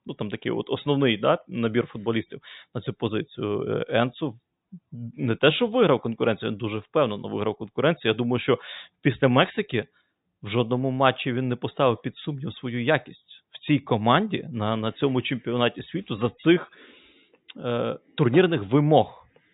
ну, там такий от основний да, набір футболістів на цю позицію Енцу. Не те, що виграв конкуренцію, він дуже впевнено виграв конкуренцію. Я думаю, що після Мексики в жодному матчі він не поставив під сумнів свою якість в цій команді на, на цьому чемпіонаті світу за цих е, турнірних вимог.